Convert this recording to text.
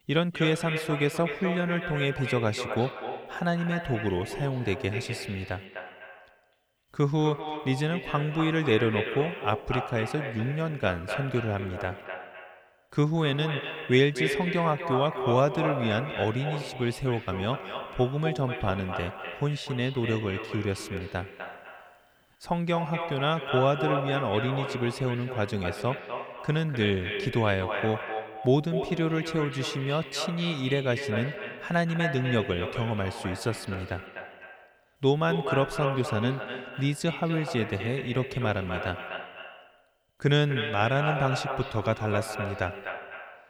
이런 그의 삶 속에서 훈련을 통해 빚어가시고 하나님의 도구로 사용되게 하셨습니다. 그후 리즈는 광부 일을 내려놓고 아프리카에서 6년간 선교를 합니다. 그 후에는 웨일즈 성경학교와 고아들을 위한 어린이집을 세워가며 복음을 전파하는데 혼신의 노력을 기울였습니다. 성경학교나 고아들을 위한 어린이집을 세우는 과정에서 그는 늘 기도하였고 모든 필요를 채워주시며 친히 일해가시는 하나님의 능력을 경험할 수 있었습니다. 노만 그럽 선교사는 리즈 하웰즈에 대해 이렇게 말합니다. 그는 말하는 방식부터가 달랐습니다.